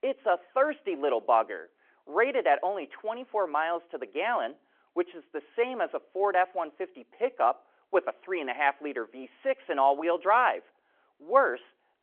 it's a thirsty little bugger rated at only 24 miles to the gallon which is the same as a ford f-150 pickup with a three and a half liter v6 and all-wheel drive worse